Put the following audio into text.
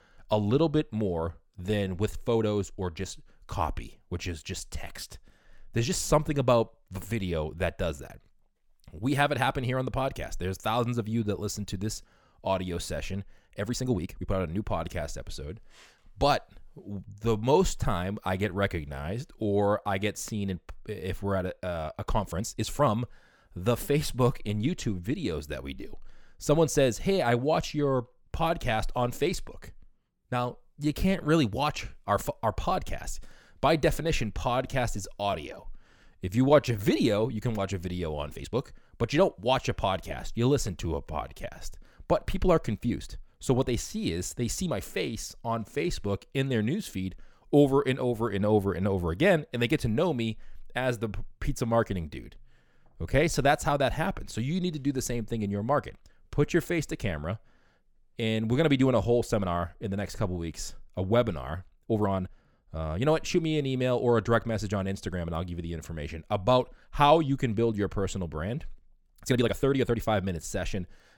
a little bit more than with photos or just copy, which is just text. There's just something about the video that does that. We have it happen here on the podcast. There's thousands of you that listen to this audio session. Every single week, we put out a new podcast episode. But the most time I get recognized or I get seen in, if we're at a, a conference is from the Facebook and YouTube videos that we do. Someone says, Hey, I watch your podcast on Facebook. Now, you can't really watch our, our podcast. By definition, podcast is audio. If you watch a video, you can watch a video on Facebook. But you don't watch a podcast; you listen to a podcast. But people are confused. So what they see is they see my face on Facebook in their newsfeed over and over and over and over again, and they get to know me as the pizza marketing dude. Okay, so that's how that happens. So you need to do the same thing in your market. Put your face to camera, and we're going to be doing a whole seminar in the next couple weeks—a webinar over on. Uh, you know what? Shoot me an email or a direct message on Instagram and I'll give you the information about how you can build your personal brand. It's going to be like a 30 or 35 minute session.